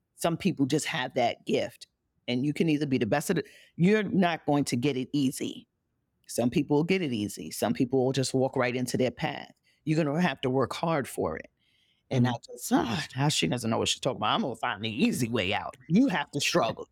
some people just have that gift and you can either be the best of it. you're not going to get it easy. Some people will get it easy. Some people will just walk right into their path. You're going to have to work hard for it. And I just, oh, she doesn't know what she's talking about. I'm going to find the easy way out. You have to struggle.